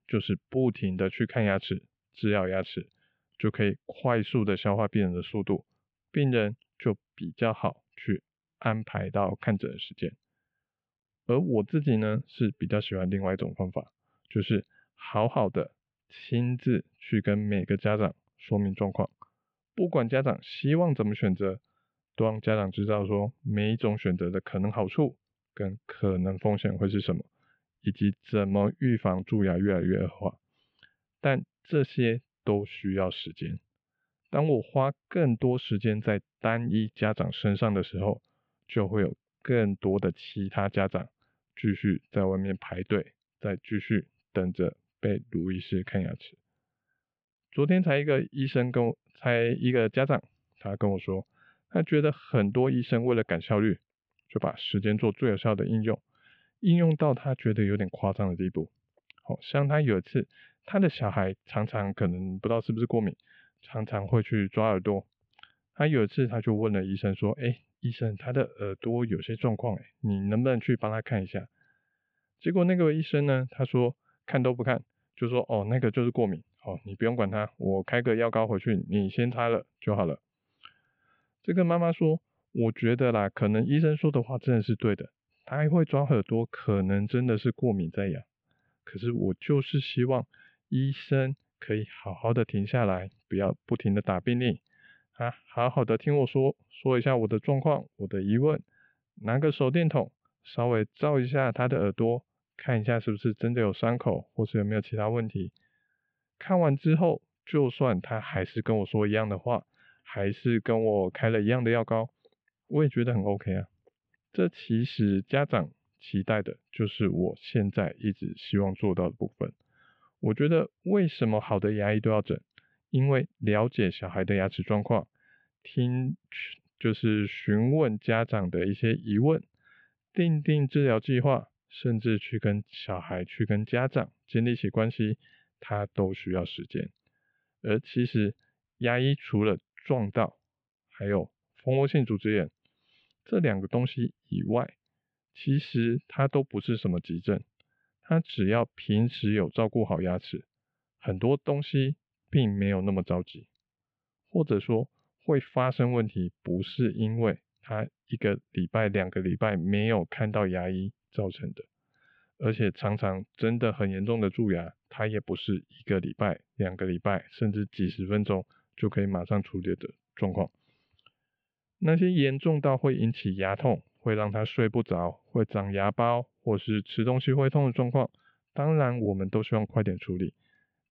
就是不停的去看牙齿、治疗牙齿，就可以快速的消化病人的速度，病人就比较好去安排到看诊的时间。而我自己呢，是比较喜欢另外一种方法，就是好好的亲自去跟每个家长说明状况，不管家长希望怎么选择。望家长知道说每一种选择的可能好处跟可能风险会是什么，以及怎么预防蛀牙越来越好但这些都需要时间。当我花更多时间在单一家长身上的时候，就会有更多的其他家长继续在外面排队，再继续等着被卢医师看牙齿。昨天才一个医生跟我，才一个家长，他跟我说。他觉得很多医生为了赶效率，就把时间做最有效的应用，应用到他觉得有点夸张的地步。好、哦，像他有一次，他的小孩常常可能不知道是不是过敏，常常会去抓耳朵。他有一次他就问了医生说：“哎，医生，他的耳朵有些状况，哎，你能不能去帮他看一下？”结果那个医生呢，他说看都不看，就说：“哦，那个就是过敏，哦，你不用管他，我开个药膏回去，你先擦了就好了。”这个妈妈说：“我觉得啦，可能医生说的话真的是对的。他还会抓耳朵，可能真的是过敏在痒。可是我就是希望医生可以好好的停下来，不要不停的打病例啊，好好的听我说说一下我的状况、我的疑问。拿个手电筒稍微照一下他的耳朵，看一下是不是真的有伤口，或是有没有其他问题。看完之后，就算他还是跟我说一样的话。”还是跟我开了一样的药膏，我也觉得很 OK 啊。这其实家长期待的就是我现在一直希望做到的部分。我觉得为什么好的牙医都要整？因为了解小孩的牙齿状况，听就是询问家长的一些疑问，定定治疗计划，甚至去跟小孩去跟家长建立起关系，他都需要时间。而其实牙医除了撞到，还有蜂窝性组织炎这两个东西以外，其实它都不是什么急症。它只要平时有照顾好牙齿，很多东西并没有那么着急，或者说会发生问题，不是因为它一个礼拜、两个礼拜没有看到牙医造成的。而且常常真的很严重的蛀牙，它也不是一个礼拜、两个礼拜，甚至几十分钟。就可以马上处理的状况。那些严重到会引起牙痛、会让他睡不着、会长牙包或是吃东西会痛的状况，当然我们都希望快点处理